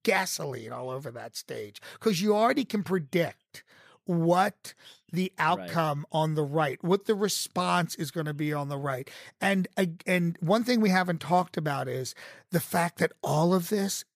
gasoline all over that stage because you already can predict. What the outcome right. on the right? What the response is going to be on the right? And and one thing we haven't talked about is the fact that all of this